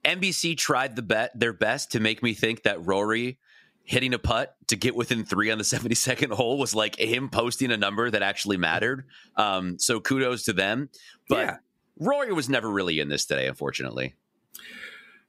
NBC tried the bet their best to make me think that Rory hitting a putt to get within 3 on the 72nd hole was like him posting a number that actually mattered. Mm-hmm. Um so kudos to them, but yeah. Rory was never really in this today, unfortunately.